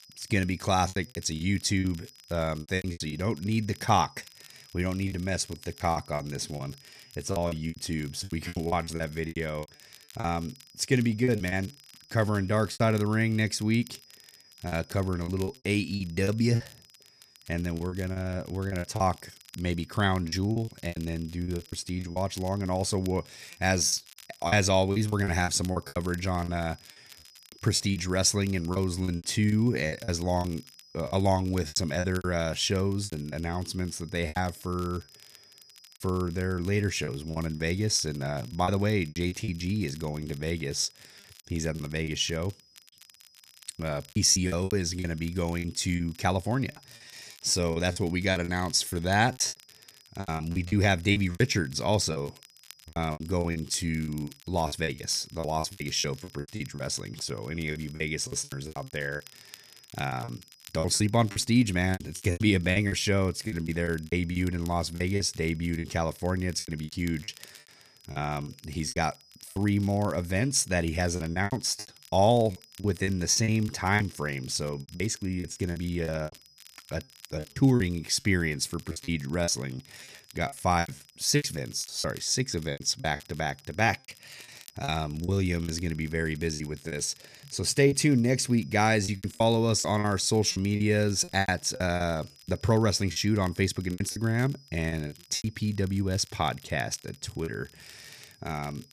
it's gonna be classic. It's a YouTube um, thing, so you don't need the cock. We don't need to mess with the cock on this one. It's all YouTube, so we can watch that video. Um, it's gonna be good, man. Covering Dark Side of the Ring next week. Uh, covering a little AEW, and then we're gonna we're gonna talk maybe Crown Jewel, and then do the Prestige Watch Long. And also, we'll, as as always, we're gonna have some more coverage on. Uh, prestige wrestling in roseland 2, as long uh, along with some other uh, shows and announcements that they have for for their later shows one in vegas and uh, by the way jtg is going to vegas he's at the vegas show uh, pco is going to be going to california so that's what we got announced for that um, we do have davey richards also um, going to Las Vegas, the Las Vegas show for Prestige Wrestling. So, any of you Vegas listeners out there, um, don't sleep on Prestige, man. It's going to be a banger show. It's going to be their debuted in Las Vegas, debuted in California. It's going to be huge. Um, he's got three more events that he hasn't announced, all within the same time frame. So basically, it's going to be a uh, a touring experience for prestige wrestling. We've got five, six events, sorry, six events back to back to back. Um, William is going to be very busy with this. So stay tuned next week, guys. You can follow us on our social medias at uh, the Pro Wrestling Shoot on Facebook and Instagram and TPWS Podcast at Twitter. Um,